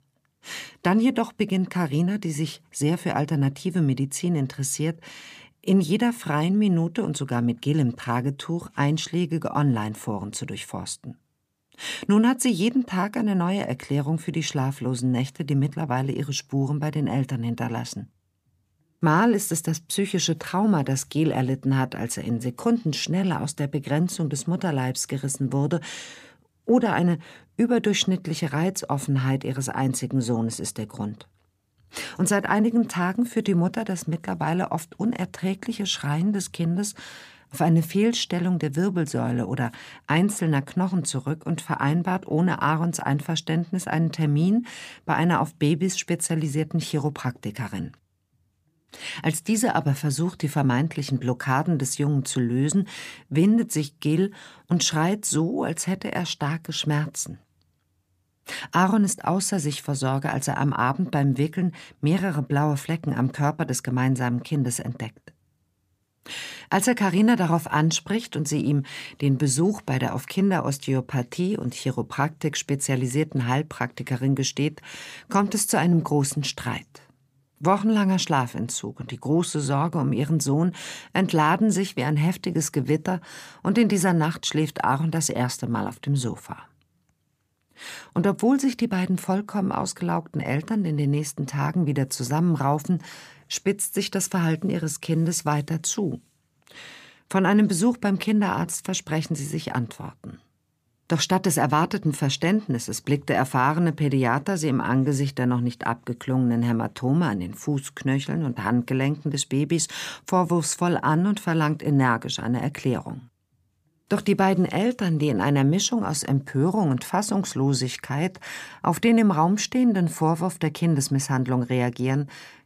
Dann jedoch beginnt Karina, die sich sehr für alternative Medizin interessiert, in jeder freien Minute und sogar mit Gel im Tragetuch einschlägige Online-Foren zu durchforsten. Nun hat sie jeden Tag eine neue Erklärung für die schlaflosen Nächte, die mittlerweile ihre Spuren bei den Eltern hinterlassen. Mal ist es das psychische Trauma, das Gel erlitten hat, als er in Sekunden schneller aus der Begrenzung des Mutterleibs gerissen wurde, oder eine überdurchschnittliche Reizoffenheit ihres einzigen Sohnes ist der Grund. Und seit einigen Tagen führt die Mutter das mittlerweile oft unerträgliche Schreien des Kindes auf eine Fehlstellung der Wirbelsäule oder einzelner Knochen zurück und vereinbart ohne Aarons Einverständnis einen Termin bei einer auf Babys spezialisierten Chiropraktikerin. Als diese aber versucht, die vermeintlichen Blockaden des Jungen zu lösen, windet sich Gil und schreit so, als hätte er starke Schmerzen. Aaron ist außer sich vor Sorge, als er am Abend beim Wickeln mehrere blaue Flecken am Körper des gemeinsamen Kindes entdeckt. Als er Karina darauf anspricht und sie ihm den Besuch bei der auf Kinderosteopathie und Chiropraktik spezialisierten Heilpraktikerin gesteht, kommt es zu einem großen Streit. Wochenlanger Schlafentzug und die große Sorge um ihren Sohn entladen sich wie ein heftiges Gewitter und in dieser Nacht schläft Aaron das erste Mal auf dem Sofa. Und obwohl sich die beiden vollkommen ausgelaugten Eltern in den nächsten Tagen wieder zusammenraufen, spitzt sich das Verhalten ihres Kindes weiter zu. Von einem Besuch beim Kinderarzt versprechen sie sich Antworten. Doch statt des erwarteten Verständnisses blickt der erfahrene Pädiater sie im Angesicht der noch nicht abgeklungenen Hämatome an den Fußknöcheln und Handgelenken des Babys vorwurfsvoll an und verlangt energisch eine Erklärung. Doch die beiden Eltern, die in einer Mischung aus Empörung und Fassungslosigkeit auf den im Raum stehenden Vorwurf der Kindesmisshandlung reagieren,